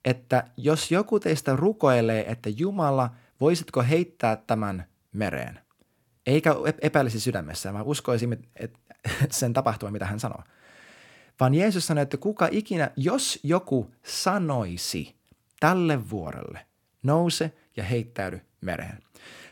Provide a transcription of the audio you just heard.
että jos joku teistä rukoilee, että Jumala voisitko heittää tämän mereen, eikä epäilisi sydämessä, vaan uskoisimme, että sen tapahtuu, mitä hän sanoo. Vaan Jeesus sanoi, että kuka ikinä, jos joku sanoisi tälle vuorelle, nouse ja heittäydy mereen.